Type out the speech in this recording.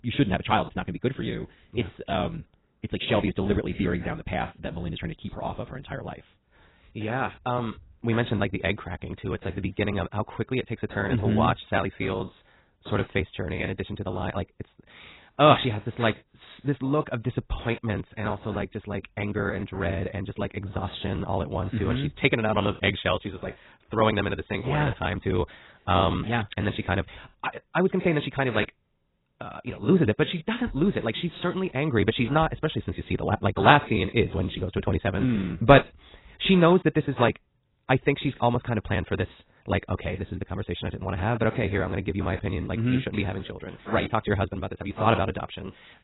you shouldn't have a child it's not going to be good for you yeah. it's um it's like Shelby is deliberately veering down the path that Malin is trying to keep her off of her entire life yeah um we mentioned like the egg cracking too it's like the beginning of how quickly it takes a turn mm-hmm. and to watch sally field's sort of face journey in addition to the line like it's oh she has this like s- this look of disappointment and also like just like anger and dread and just like exhaustion all at once too mm-hmm. and she's taking it out on those eggshells she's just like throwing them into the sink yeah. one at a time too um, yeah, and then she kind of, I I was gonna say, and then she kind of like, uh, you know, loses it. But she doesn't lose it. Like she's certainly angry, but she's not. Especially since you see the la- like the last scene is when she goes to a twenty seven. Mm. But she knows that this is like. I think she's almost kind of planned for this like okay this is the conversation i didn't want to have but okay here i'm going to give you my opinion like mm-hmm. you shouldn't be having children right have you talk to your husband about this have you thought about adoption